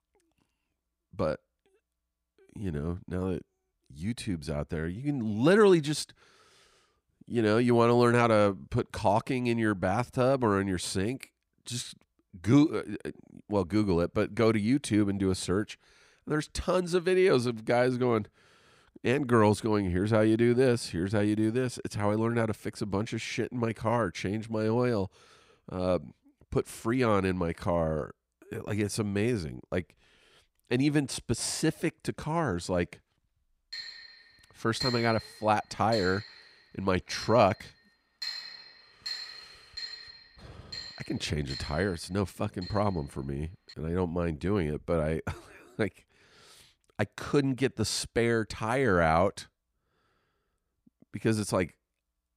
but you know now that youtube's out there you can literally just you know you want to learn how to put caulking in your bathtub or in your sink just go- well google it but go to youtube and do a search there's tons of videos of guys going and girls going, here's how you do this. Here's how you do this. It's how I learned how to fix a bunch of shit in my car, change my oil, uh, put Freon in my car. It, like, it's amazing. Like, and even specific to cars, like, first time I got a flat tire in my truck, I can change a tire. It's no fucking problem for me. And I don't mind doing it, but I, like, i couldn't get the spare tire out because it's like